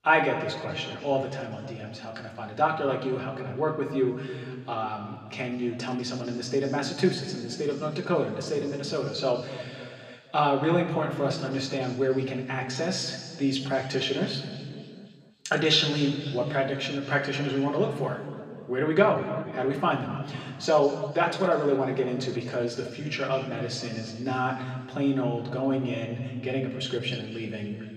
I get this question all the time on DMs. How can I find a doctor like you? How can I work with you? Um, can you tell me someone in the state of Massachusetts, in the state of North Dakota, in the state of Minnesota? So, uh, really important for us to understand where we can access these practitioners. Additionally, what practitioners we want to look for? Where do we go? how do we find them so that's what i really want to get into because the future of medicine is not plain old going in getting a prescription and leaving